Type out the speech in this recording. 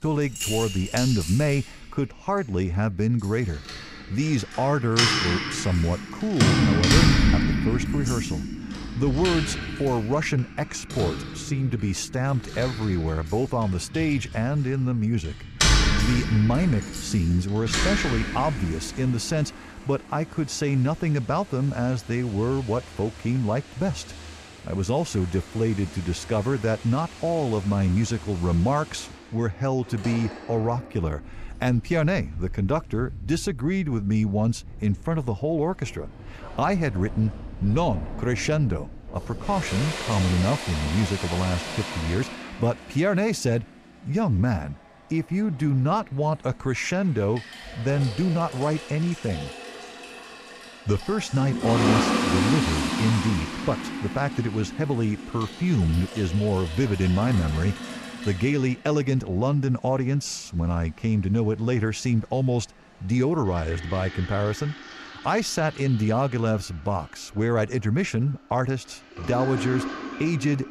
toward the end of May could hardly have been greater. These ardors were somewhat cooled, however, at the first rehearsal. The words for Russian export seemed to be stamped everywhere, both on the stage and in the music. The Mimic scenes were especially obvious in the sense, but I could say nothing about them as they were what Foke liked best. I was also deflated to discover that not all of my musical remarks were held to be oracular, and Piernet, the conductor, disagreed with me once in front of the whole orchestra. I had written "Non crescendo," a precaution common enough in the music of the last fifty years, but Piernet said, "Young man, if you do not want a crescendo, then do not write anything. The first night audience glittered indeed, but the fact that it was heavily perfumed is more vivid in my memory. The gaily elegant London audience, when I came to know it later, seemed almost deodorized by comparison. I sat in Diaghilev's box, where at intermission artists, dowagers, aged